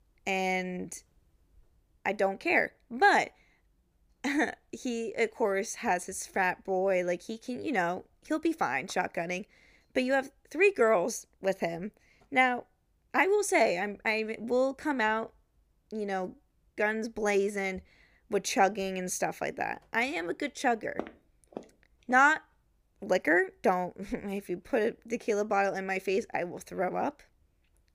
and I don't care. But he, of course, has his frat boy. Like he can, you know he will be fine shotgunning but you have 3 girls with him now i will say i'm i will come out you know guns blazing with chugging and stuff like that i am a good chugger not liquor don't if you put a tequila bottle in my face i will throw up